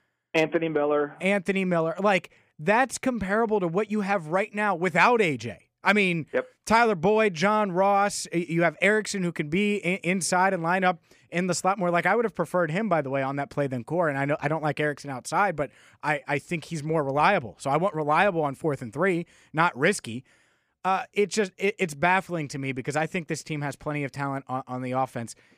Anthony Miller. Anthony Miller. Like, that's comparable to what you have right now without AJ. I mean, yep. Tyler Boyd, John Ross. You have Erickson who can be in, inside and line up in the slot more. Like, I would have preferred him, by the way, on that play than core. And I, know, I don't like Erickson outside, but I, I think he's more reliable. So I want reliable on fourth and three, not risky. Uh, it's just it, it's baffling to me because I think this team has plenty of talent on, on the offense.